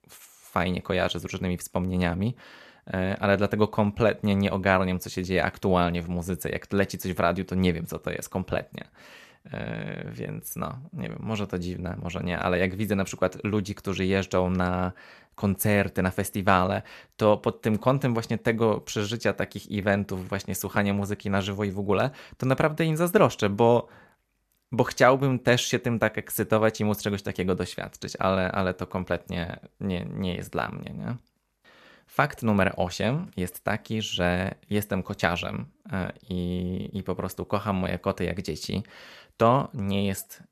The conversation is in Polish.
W fajnie kojarzę z różnymi wspomnieniami, ale dlatego kompletnie nie ogarniam co się dzieje aktualnie w muzyce. Jak leci coś w radiu, to nie wiem, co to jest kompletnie. Więc no, nie wiem, może to dziwne, może nie, ale jak widzę na przykład ludzi, którzy jeżdżą na koncerty, na festiwale, to pod tym kątem właśnie tego przeżycia takich eventów, właśnie słuchania muzyki na żywo i w ogóle, to naprawdę im zazdroszczę, bo bo chciałbym też się tym tak ekscytować i móc czegoś takiego doświadczyć, ale, ale to kompletnie nie, nie jest dla mnie. Nie? Fakt numer 8 jest taki, że jestem kociarzem i, i po prostu kocham moje koty jak dzieci. To nie jest